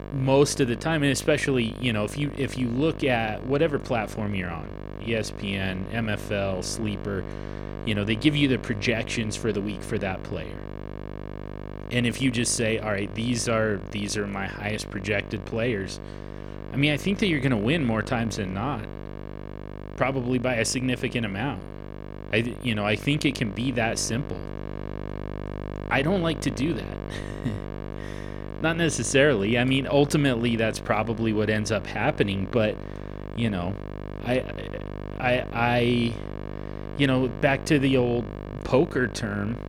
most of the time and especially, you know, if you if you look at whatever platform you're on, ESPN MFL sleeper you know they give you the projections for the week for that player and if you just say all right these are these are my highest projected players i mean i think that you're going to win more times than not probably by a significant amount i you know i think it can be that simple i don't like to do that not necessarily i mean ultimately that's probably what ends up happening but you know I I, I, you know, back to the old poker term,